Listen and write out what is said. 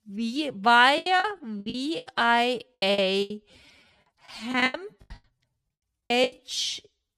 via via